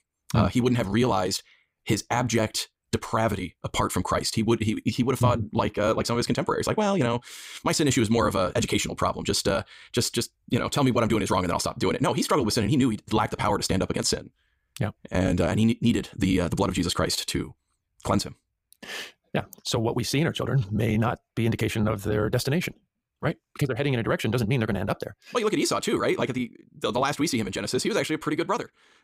Mm. Uh, he wouldn't have realized his abject depravity apart from Christ. He would he he would have thought mm-hmm. like uh, like some of his contemporaries, like well, you know. My sin issue is more of a educational problem. Just, uh, just, just you know, tell me what I'm doing is wrong, and then I'll stop doing it. No, he struggled with sin, and he knew he lacked the power to stand up against sin. Yeah, and uh, and he ne- needed the uh, the blood of Jesus Christ to cleanse him. Yeah. So what we see in our children may not be indication of their destination, right? Because they're heading in a direction doesn't mean they're going to end up there. Well, you look at Esau too, right? Like at the the, the last we see him in genesis he was actually a pretty good brother